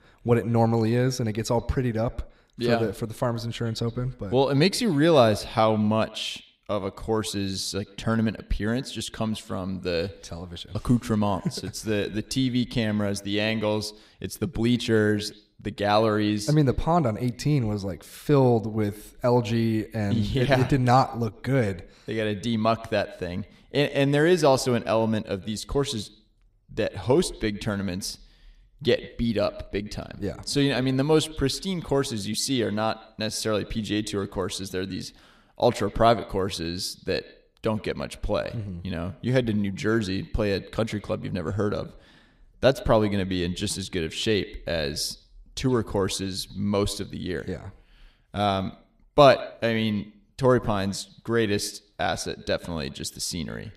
what it normally is and it gets all prettied up for, yeah. the, for the farmers insurance open but well it makes you realize how much of a course's like tournament appearance just comes from the television accoutrements it's the the tv cameras the angles it's the bleachers the galleries. I mean, the pond on 18 was like filled with algae and yeah. it, it did not look good. They got to demuck that thing. And, and there is also an element of these courses that host big tournaments get beat up big time. Yeah. So, you know, I mean, the most pristine courses you see are not necessarily PGA Tour courses, they're these ultra private courses that don't get much play. Mm-hmm. You know, you head to New Jersey, play a country club you've never heard of, that's probably going to be in just as good of shape as. Tour courses most of the year. Yeah. Um, but I mean, Torrey Pines' greatest asset definitely just the scenery.